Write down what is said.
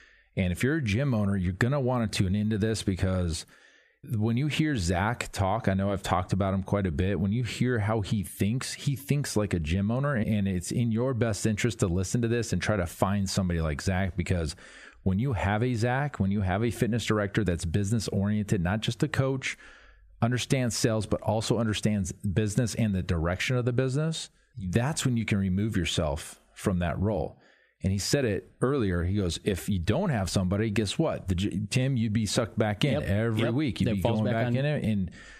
And if you're a gym owner, you're going to want to tune into this because when you hear Zach talk, I know I've talked about him quite a bit. When you hear how he thinks, he thinks like a gym owner. And it's in your best interest to listen to this and try to find somebody like Zach. Because when you have a Zach, when you have a fitness director that's business oriented, not just a coach, understands sales, but also understands business and the direction of the business, that's when you can remove yourself from that role. And he said it earlier. He goes, "If you don't have somebody, guess what, the, Tim? You'd be sucked back in yep. every yep. week. You'd it be going back, back in." And